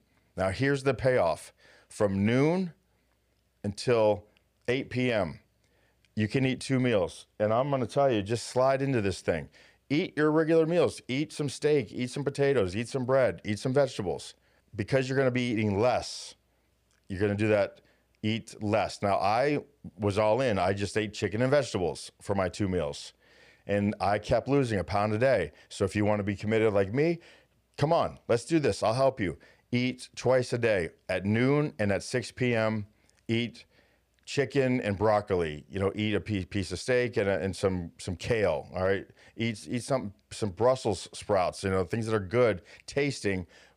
Now here's the payoff. From noon until eight PM. You can eat two meals. And I'm gonna tell you just slide into this thing. Eat your regular meals, eat some steak, eat some potatoes, eat some bread, eat some vegetables. Because you're gonna be eating less, you're gonna do that. Eat less. Now, I was all in. I just ate chicken and vegetables for my two meals. And I kept losing a pound a day. So if you wanna be committed like me, come on, let's do this. I'll help you. Eat twice a day at noon and at 6 p.m. Eat. Chicken and broccoli, you know eat a piece of steak and, a, and some some kale All right, eat eat some some brussels sprouts, you know things that are good tasting